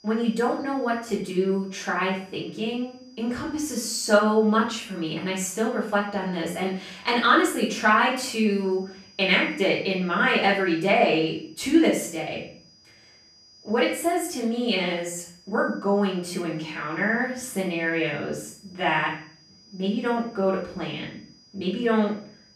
when you don't know what to do, try thinking encompasses so much for me. And I still reflect on this and, and honestly try to enact it in my everyday to this day. What it says to me is we're going to encounter scenarios that maybe don't go to plan, maybe don't